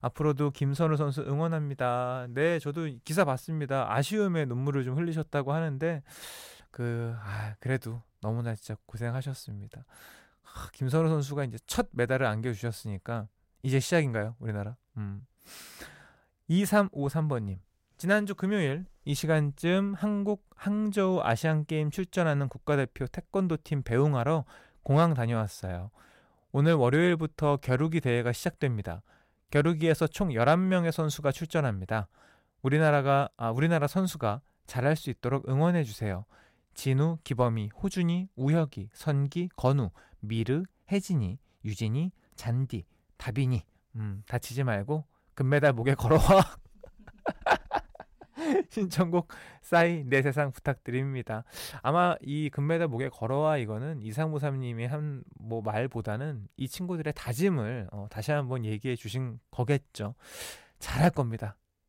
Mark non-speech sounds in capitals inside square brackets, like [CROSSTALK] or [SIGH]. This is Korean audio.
앞으로도 김선우 선수 응원합니다. 네, 저도 기사 봤습니다. 아쉬움에 눈물을 좀 흘리셨다고 하는데, 그, 아, 그래도 너무나 진짜 고생하셨습니다. 김선호 선수가 이제 첫 메달을 안겨주셨으니까, 이제 시작인가요, 우리나라? 음. 2353번님, 지난주 금요일, 이 시간쯤 한국, 항저우 아시안게임 출전하는 국가대표 태권도팀 배웅하러 공항 다녀왔어요. 오늘 월요일부터 겨루기 대회가 시작됩니다. 겨루기에서 총 11명의 선수가 출전합니다. 우리나라가, 아, 우리나라 선수가 잘할 수 있도록 응원해주세요. 진우, 기범이, 호준이, 우혁이, 선기, 건우, 미르, 혜진이, 유진이, 잔디, 다빈이. 음 다치지 말고 금메달 목에 걸어와 [LAUGHS] 신청곡 싸이 내 세상 부탁드립니다. 아마 이 금메달 목에 걸어와 이거는 이상무사님이한뭐 말보다는 이 친구들의 다짐을 어, 다시 한번 얘기해 주신 거겠죠. 잘할 겁니다.